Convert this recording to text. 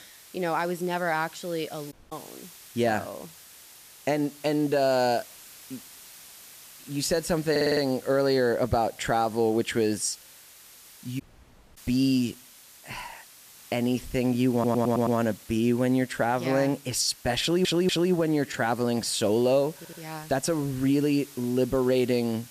you know, I was never actually alone. Yeah. So. And and uh, y- you said something earlier about travel, which was you be anything you want to be when you're traveling, yeah. especially when you're traveling solo. Yeah. That's a really liberating.